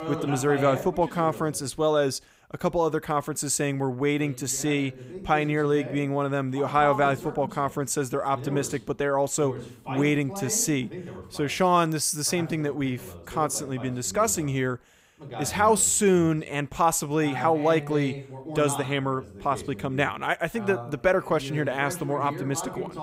with the Missouri Valley Football Conference, as well as a couple other conferences saying we're waiting to see, Pioneer League being one of them, the Ohio Valley Football Conference says they're optimistic, but they're also waiting to see. So Sean, this is the same thing that we've constantly been discussing here is how soon and possibly how likely does the hammer possibly come down? I, I think that the better question here to ask the more optimistic one